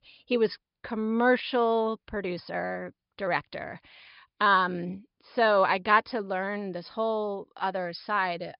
he was. Commercial producer, director. Um, so I got to learn this whole other side